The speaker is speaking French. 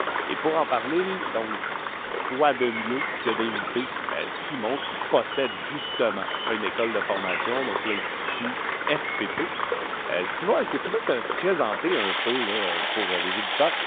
Et pour en parler, donc... Quoi de mieux que d'inviter euh, Simon qui possède justement une école de formation, donc l'Institut FPP? Euh, Simon, est-ce que tu veux te présenter un peu là, pour les auditeurs qui ne